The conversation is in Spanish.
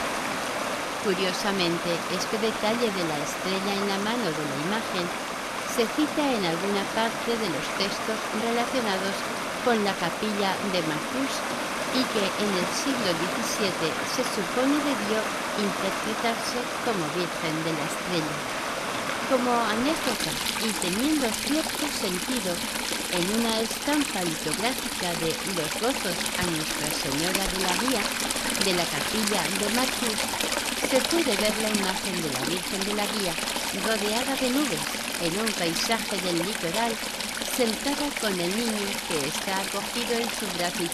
Curiosamente, este detalle de la estrella en la mano de la imagen se cita en alguna parte de los textos relacionados con la capilla de Marcus, y que en el siglo XVII se supone debió interpretarse como Virgen de la Estrella. Como anécdota, y teniendo cierto sentido, en una estampa litográfica de Los gozos a Nuestra Señora de la Guía de la capilla de Marcus, se puede ver la imagen de la Virgen de la Guía rodeada de nubes, en un paisaje del litoral, sentada con el niño que está acogido en su brazo